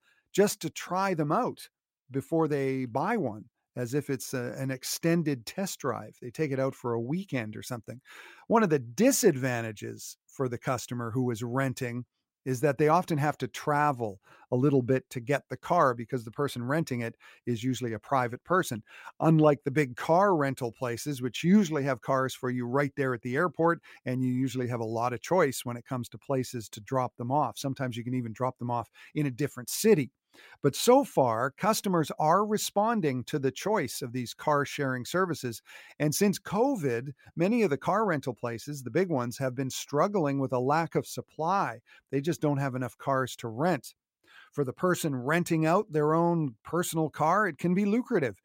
just to try them out before they buy one, as if it's a, an extended test drive. They take it out for a weekend or something. One of the disadvantages for the customer who is renting. Is that they often have to travel a little bit to get the car because the person renting it is usually a private person. Unlike the big car rental places, which usually have cars for you right there at the airport, and you usually have a lot of choice when it comes to places to drop them off. Sometimes you can even drop them off in a different city. But so far, customers are responding to the choice of these car sharing services. And since COVID, many of the car rental places, the big ones, have been struggling with a lack of supply. They just don't have enough cars to rent. For the person renting out their own personal car, it can be lucrative.